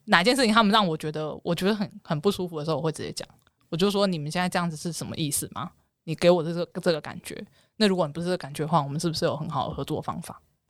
哪一件事情他们让我觉得我觉得很很不舒服的时候，我会直接讲，我就说你们现在这样子是什么意思吗？你给我这个这个感觉，那如果你不是这个感觉的话，我们是不是有很好的合作方法